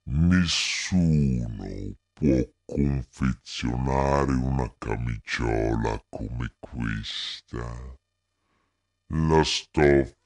nessuno può confezionare una camiciola come questa. La